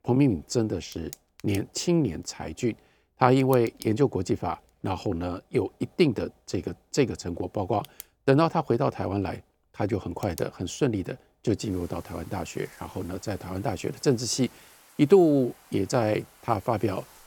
彭明敏真的是年青年才俊。他因为研究国际法，然后呢有一定的这个这个成果，曝光。等到他回到台湾来，他就很快的、很顺利的就进入到台湾大学，然后呢，在台湾大学的政治系，一度也在他发表